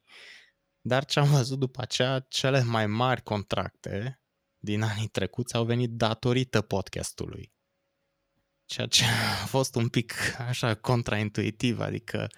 Dar ce-am văzut după aceea, cele mai mari contracte din anii trecuți au venit datorită podcastului. Ceea ce a fost un pic așa contraintuitiv, adică